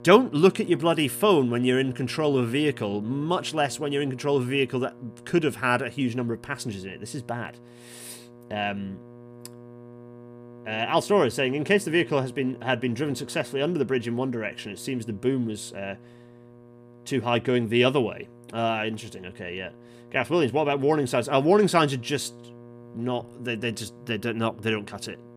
don't look at your bloody phone when you're in control of a vehicle. Much less when you're in control of a vehicle that could have had a huge number of passengers in it. This is bad. Um, uh, Al Story is saying, in case the vehicle has been had been driven successfully under the bridge in one direction, it seems the boom was uh, too high going the other way. Uh, interesting. Okay, yeah. Gareth Williams, what about warning signs? Uh, warning signs are just not they, they just—they don't—they don't cut it.